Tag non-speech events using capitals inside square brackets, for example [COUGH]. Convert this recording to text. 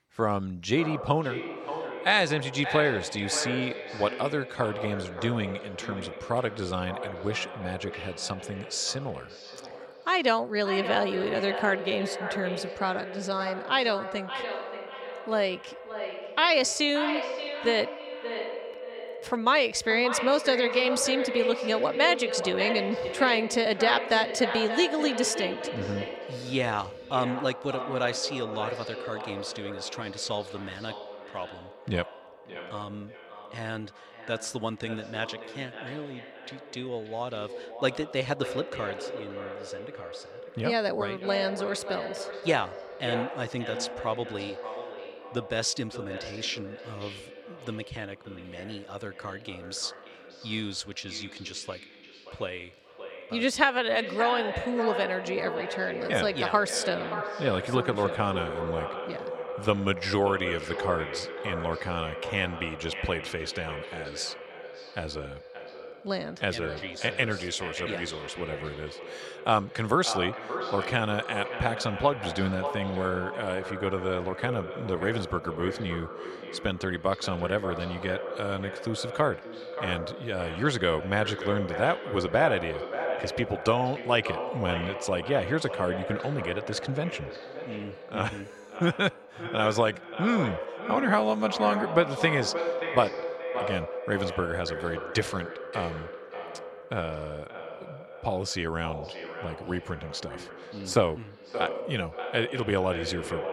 From JD Poner. As MTG players, do you see what other card games are doing in terms of product design and wish Magic had something similar? I don't really evaluate other card games in terms of product design. I don't think like I assume that from my experience most other games seem to be looking at what Magic's doing and trying to adapt that to be legally distinct. Mm-hmm. Yeah. Um like what what I see a lot of other card games doing is trying to solve the mana Problem. Yep. um And that's the one thing that magic can't really do a lot of. Like, they, they had the flip cards in the Zendikar set. Yep. Yeah, that were right. lands or spells. Yeah. And I think that's probably the best implementation of the mechanic many other card games use, which is you can just like play. You uh, just have a, a growing pool of energy every turn. It's yeah. like yeah. the Hearthstone. Yeah, like you resolution. look at Lorcana and like. Yeah. The majority of the cards in Lorcana can be just played face down as as a land, as energy a, a energy source, a yeah. resource, whatever it is. Um Conversely, Lorcana at PAX Unplugged was doing that thing where uh, if you go to the Lorcana, the Ravensburger booth, and you spend 30 bucks on whatever, then you get an exclusive card. And uh, years ago, Magic learned that that was a bad idea because people don't like it when it's like, yeah, here's a card you can only get at this convention. Mm mm-hmm. uh, [LAUGHS] and I was like, Hmm, I wonder how long, much longer. But the thing is, but again, Ravensburger has a very different um, uh, policy around like reprinting stuff. Mm-hmm. So mm-hmm. I, you know, it'll be a lot easier for